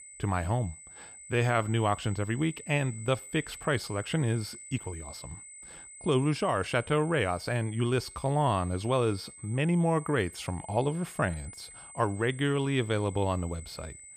to my home. They have new auctions every week, and the fixed price selection is equally awesome. Claude Rougeard, Chateau Reos, and Ulysse Colon, as well as many more greats from all over France, are regularly available on the website.